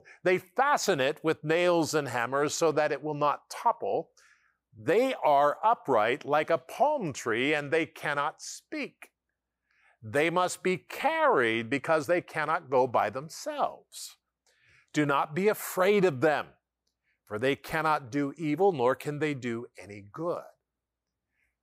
they fasten it with nails and hammers so that it will not topple. They are upright like a palm tree, and they cannot speak. They must be carried because they cannot go by themselves. Do not be afraid of them, for they cannot do evil, nor can they do any good.